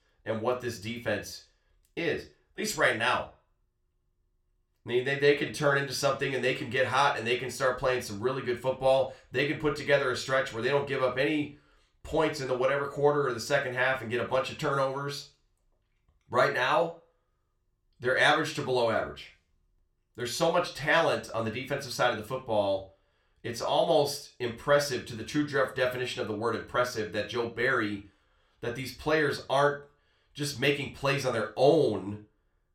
and what this defense is. At least right now. I mean, they, they can turn into something and they can get hot and they can start playing some really good football. They can put together a stretch where they don't give up any points in the whatever quarter or the second half and get a bunch of turnovers. Right now. They're average to below average. There's so much talent on the defensive side of the football. It's almost impressive to the true draft definition of the word impressive that Joe Barry, that these players aren't just making plays on their own